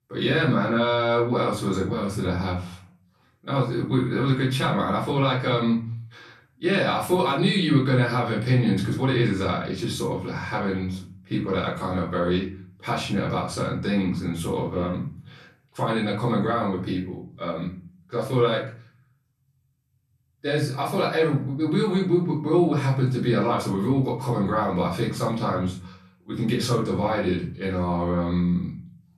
but yeah man uh, what else was it what else did i have that was, it was a good chat man i feel like um, yeah i thought i knew you were going to have opinions because what it is is that it's just sort of having people that are kind of very passionate about certain things and sort of yeah. um, finding a common ground with people because um, i feel like there's i feel like every we, we, we, we, we all happen to be alive so we've all got common ground but i think sometimes we can get so divided in our um,